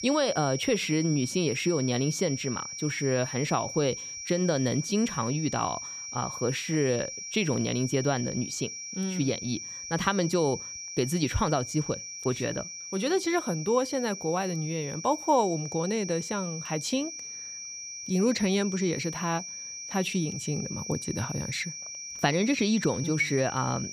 因为呃，确实女性也是有年龄限制嘛，就是很少会真的能经常遇到啊、呃、合适这种年龄阶段的女性去演绎，嗯、那他们就给自己创造机会，我觉得，我觉得其实很多现在国外的女演员，包括我们国内的，像海清，引入陈妍不是也是她她去引进的吗？我记得好像是。反正这是一种，就是啊、嗯呃